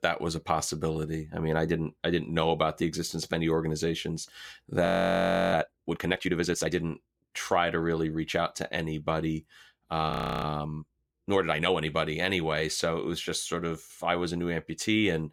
that was a possibility. I mean, I didn't I didn't know about the existence of any organizations that would connect you to visits. I didn't try to really reach out to anybody. Um, nor did I know anybody, anyway. So it was just sort of I was a new amputee, and